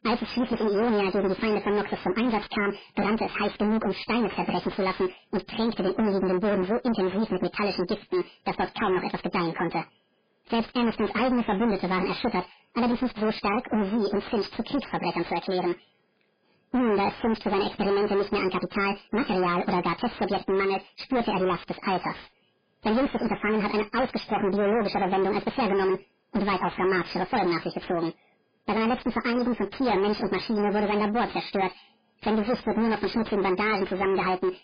Als es schließlich in Ionia gegen die Feinde von Noxus zum Einsatz kam, brannte es heiß genug, um Steine zerbrechen zu lassen, und tränkte den umliegenden Boden so intensiv mit metallischen Giften, dass dort kaum noch etwas gedeihen konnte. Selbst Amistons eigene Verbündete waren erschüttert, allerdings nicht so stark, um sie und Cinch zu Kriegsverbrechern zu erklären. Nun, da es Cinch für seine Experimente nicht mehr an Kapital, Material oder gar Testsubjekten mangelt, Spürte er die Last des Alters? Sein jüngstes Unterfangen hat eine ausgesprochen biologischere Wendung als bisher genommen und weitaus dramatischere Folgen nach sich gezogen. Bei seiner letzten Vereinigung von Tier, Mensch und Maschine wurde sein Labor zerstört. Sein Gesicht wird nur noch von schmutzigen Bandagen zusammengehalten,